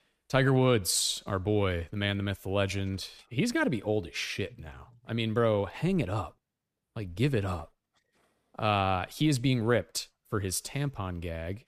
Tiger Woods, our boy, the man, the myth, the legend. He's got to be old as shit now. I mean, bro, hang it up. Like, give it up. Uh, he is being ripped for his tampon gag